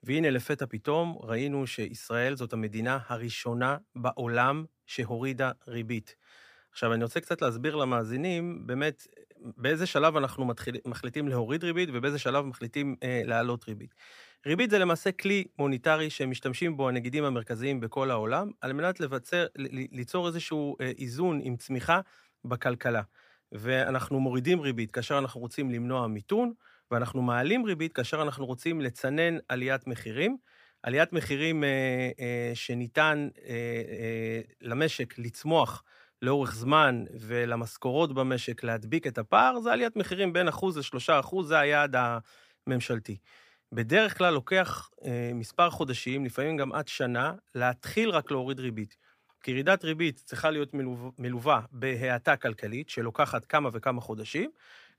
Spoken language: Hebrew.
והנה, לפתע פתא פתאום ראינו שישראל זאת המדינה הראשונה בעולם שהורידה ריבית. עכשיו, אני רוצה קצת להסביר למאזינים באמת, באיזה שלב אנחנו מתחיל, מחליטים להוריד ריבית ובאיזה שלב מחליטים אה, להעלות ריבית. ריבית זה למעשה כלי מוניטרי שמשתמשים בו הנגידים המרכזיים בכל העולם, על מנת לבצר, ל- ל- ליצור איזשהו איזון עם צמיחה בכלכלה. ואנחנו מורידים ריבית כאשר אנחנו רוצים למנוע מיתון, ואנחנו מעלים ריבית כאשר אנחנו רוצים לצנן עליית מחירים. עליית מחירים אה, אה, שניתן אה, אה, למשק לצמוח לאורך זמן ולמשכורות במשק להדביק את הפער, זה עליית מחירים בין אחוז לשלושה אחוז, זה היעד הממשלתי. בדרך כלל לוקח אה, מספר חודשים, לפעמים גם עד שנה, להתחיל רק להוריד ריבית. כי ירידת ריבית צריכה להיות מלווה, מלווה בהאטה כלכלית שלוקחת כמה וכמה חודשים.